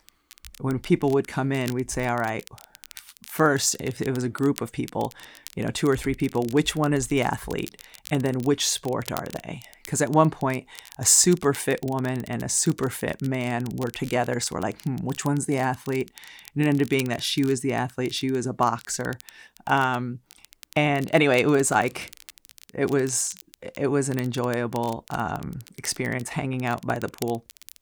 when people would come in, we'd say, "All right, first if it was a group of people." You know, two or three people. Which one is the athlete, and then which sport are they? Because at one point, a super fit woman and a super fit man were together. So we're like, hmm, which one's the athlete? And it ended up being that she was the athlete. She was a boxer. Um, and anyway, it was like, it was it was an enjoyable um experience hanging out by the pool.